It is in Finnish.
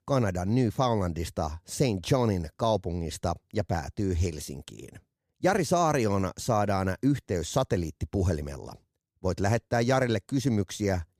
Kanadan Newfoundlandista St. Johnin kaupungista ja päätyy Helsinkiin. Jari Saarion saadaan yhteys satelliittipuhelimella voit lähettää Jarille kysymyksiä